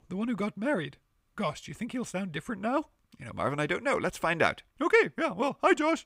the one who got married. Gosh, do you think he'll sound different now? You know, Marvin, I don't know. Let's find out. Okay, yeah, well, hi Josh.